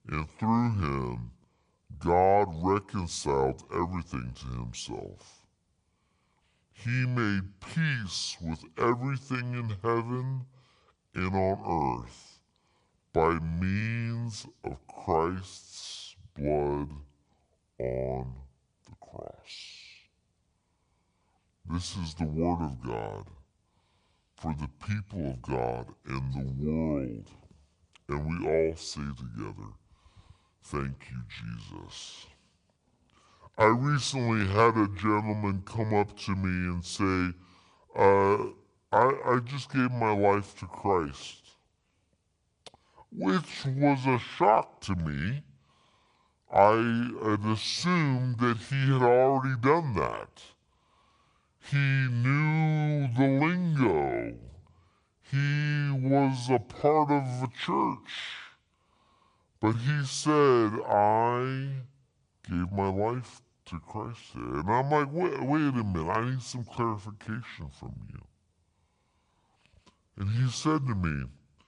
And through him, God reconciled everything to himself. He made peace with everything in heaven and on earth by means of Christ's blood on the cross. This is the word of God for the people of God and the world. And we all say together, Thank you, Jesus. I recently had a gentleman come up to me and say, uh, I, I just gave my life to Christ. Which was a shock to me. I had assumed that he had already done that. He knew the lingo, he was a part of a church. But he said, I gave my life to Christ today. And I'm like, wait, wait a minute, I need some clarification from you. And he said to me,